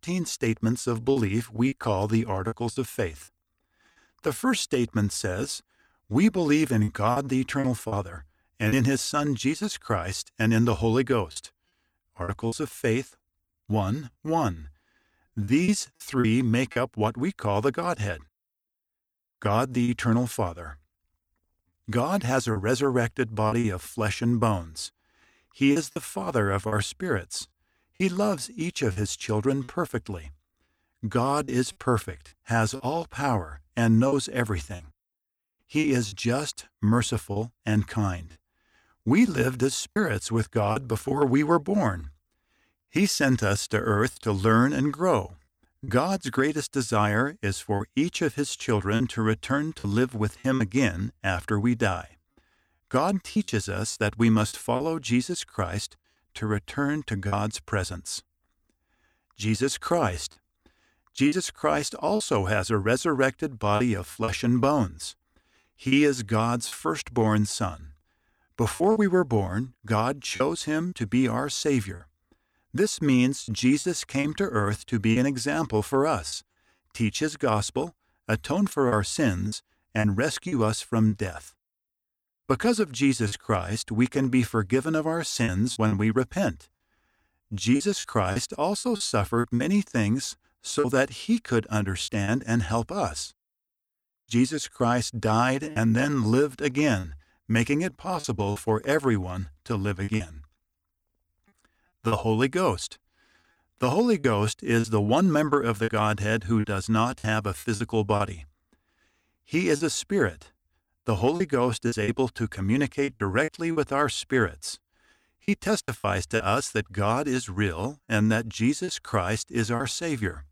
statements of belief we call the Articles of Faith. The first statement says We believe in God the Eternal Father and in his son Jesus Christ and in the holy ghost articles of faith 1 1 these 3 make up what we call the godhead god the eternal father god has a resurrected body of flesh and bones he is the father of our spirits he loves each of his children perfectly god is perfect has all power and knows everything he is just merciful and kind we lived as spirits with God before we were born. He sent us to earth to learn and grow. God's greatest desire is for each of His children to return to live with Him again after we die. God teaches us that we must follow Jesus Christ to return to God's presence. Jesus Christ. Jesus Christ also has a resurrected body of flesh and bones. He is God's firstborn Son. Before we were born, God chose him to be our Savior. This means Jesus came to earth to be an example for us, teach his gospel, atone for our sins, and rescue us from death. Because of Jesus Christ, we can be forgiven of our sins when we repent. Jesus Christ also suffered many things so that he could understand and help us. Jesus Christ died and then lived again. Making it possible for everyone to live again. The Holy Ghost. The Holy Ghost is the one member of the Godhead who does not have a physical body. He is a spirit. The Holy Ghost is able to communicate directly with our spirits. He testifies to us that God is real and that Jesus Christ is our Savior.